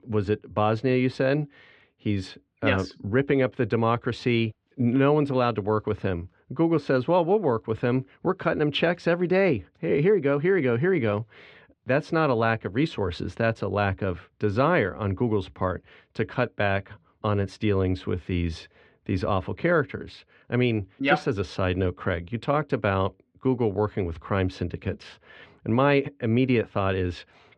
was it Bosnia you said? He's uh, yes. ripping up the democracy. No one's allowed to work with him. Google says, well, we'll work with him. We're cutting him checks every day. Hey, here you go, here you go, here you go. That's not a lack of resources. That's a lack of desire on Google's part to cut back on its dealings with these, these awful characters. I mean, yep. just as a side note, Craig, you talked about Google working with crime syndicates. And my immediate thought is